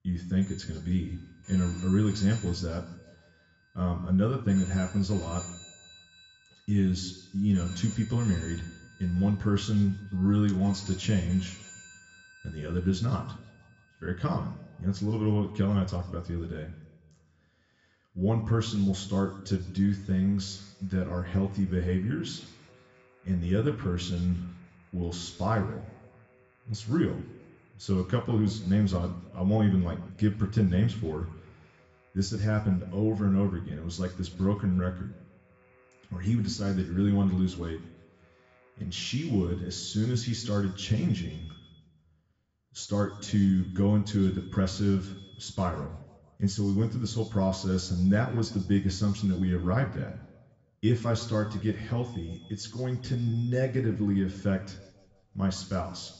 you think it's going to be and a, a real example is that um, another thing that happens a lot is you know two people are married and one person really wants to change and the other does not it's very common you know it's a little bit of what Kelly and I talked about the other day one person will start to do things that are healthy behaviors, and the other person will spiral. It's real. So, a couple whose names I I won't even like give pretend names for. This had happened over and over again. It was like this broken record, where he would decide that he really wanted to lose weight, and she would, as soon as he started changing, start to go into a depressive spiral. And so we went through this whole process, and that was the big assumption that we arrived at. If I start to get healthy, it's going to negatively affect my spouse.